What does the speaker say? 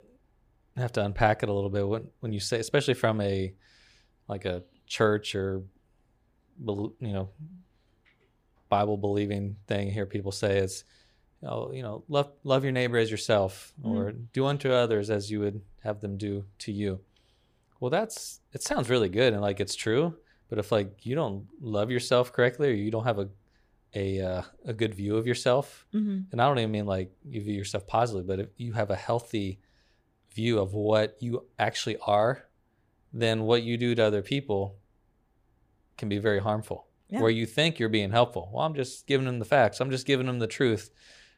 I have to unpack it a little bit. When, when you say, especially from a like a church or you know Bible believing thing, here, people say is oh, you know love love your neighbor as yourself, mm. or do unto others as you would have them do to you. Well, that's. It sounds really good and like it's true. But if like you don't love yourself correctly, or you don't have a, a, uh, a good view of yourself, mm-hmm. and I don't even mean like you view yourself positively, but if you have a healthy, view of what you actually are, then what you do to other people. Can be very harmful. Where yeah. you think you're being helpful. Well, I'm just giving them the facts. I'm just giving them the truth.